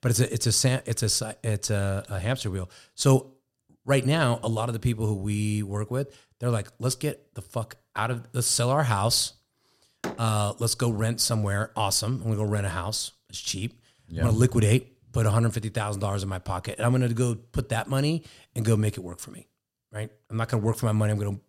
But it's a it's a it's a it's, a, it's a, a hamster wheel. So right now, a lot of the people who we work with, they're like, let's get the fuck out of. Let's sell our house. Uh, let's go rent somewhere. Awesome. I'm gonna go rent a house. It's cheap. Yeah. I'm gonna liquidate, put $150,000 in my pocket, and I'm gonna go put that money and go make it work for me, right? I'm not gonna work for my money, I'm gonna